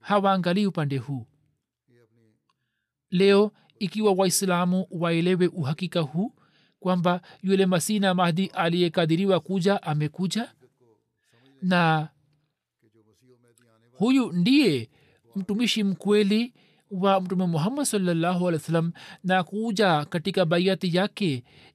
hawaangali upande huu leo ikiwa waislamu waelewe uhakika huu kwamba yule masina madhi aliye kadhiriwa kuja amekuja na huyu ndiye mtumishi mkweli wa mtume muhammad sawasal nakuja katika baiyati yake